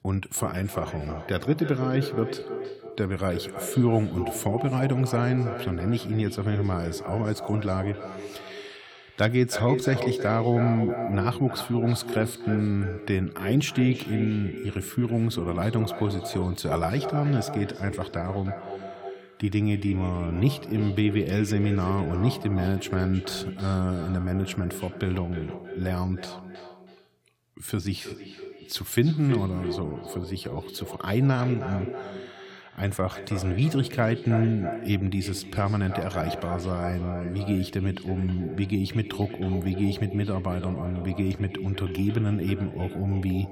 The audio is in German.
und Vereinfachung. Der dritte Bereich wird der Bereich Führung und Vorbereitung sein. So nenne ich ihn jetzt auf jeden Fall als Arbeitsgrundlage. Da geht es hauptsächlich darum, Nachwuchsführungskräften den Einstieg in ihre Führungs- oder Leitungsposition zu erleichtern. Es geht einfach darum. Die Dinge, die man nicht im BWL-Seminar und nicht im Management, in der Management-Fortbildung lernt, für sich zu finden oder so für sich auch zu vereinnahmen, um einfach diesen Widrigkeiten, eben dieses permanente Erreichbarsein, wie gehe ich damit um, wie gehe ich mit Druck um, wie gehe ich mit Mitarbeitern um, wie gehe ich mit Untergebenen eben auch um? Wie